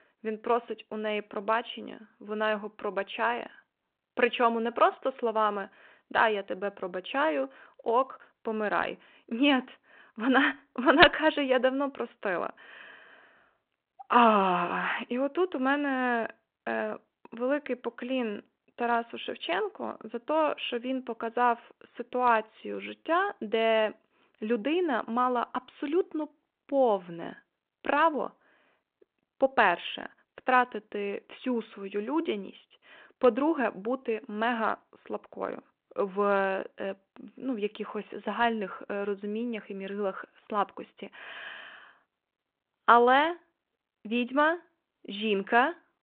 він просить у неї пробачення, вона його пробачає. Причому не просто словами Да, я тебе пробачаю, Ок, помирай. Ні, вона, вона каже: я давно простила. А-а-а. І отут у мене е- великий поклін Тарасу Шевченку за те, що він показав ситуацію життя, де людина мала абсолютно повне. Право, по-перше, втратити всю свою людяність. По-друге, бути мега слабкою в, ну, в якихось загальних розуміннях і мірилах слабкості. Але відьма, жінка,